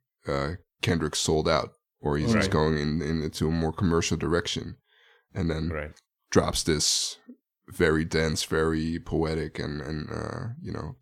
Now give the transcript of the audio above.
Kendrick's sold out or he's, right. he's going in, in into a more commercial direction," and then right. drops this very dense, very poetic and and uh, you know